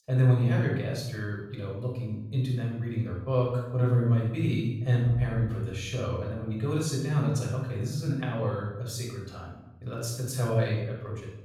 and then when you have your guest, you're you know looking into them, reading their book, whatever it might be, and preparing for the show. And then when you go to sit down, it's like, okay, this is an hour of sacred time. You know, that's that's how I approach it.